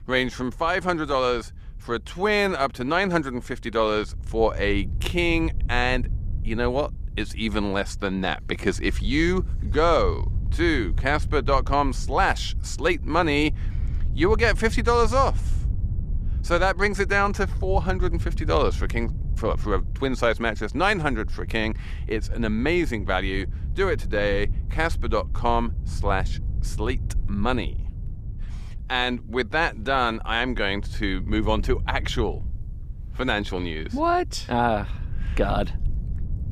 range from $500 for a twin up to $950 for a king and you know what it's even less than that because if you go to casper.com slash slate money you will get $50 off so that brings it down to $450 for a king for a, for a twin size mattress $900 for a king it's an amazing value do it today casper.com slash slate money and with that done, I am going to move on to actual financial news. What? Ah, uh, God.